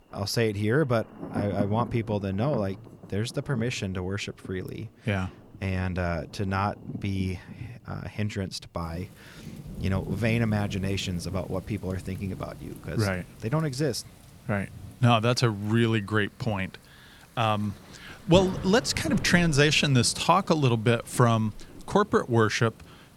I'll say it here, but I, I want people to know, like, there's the permission to worship freely, yeah. and uh, to not be uh, hindranced by, you know, vain imaginations about what people are thinking about you because right. they don't exist, right? No, that's a really great point. Um, well, let's kind of transition this talk a little bit from corporate worship